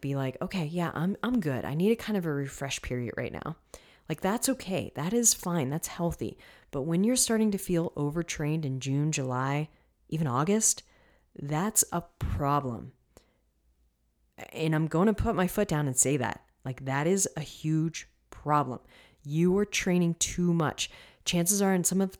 be like, "Okay, yeah, I'm I'm good. I need a kind of a refresh period right now." Like that's okay. That is fine. That's healthy. But when you're starting to feel overtrained in June, July, even August, that's a problem. And I'm going to put my foot down and say that. Like that is a huge problem you are training too much chances are in some of,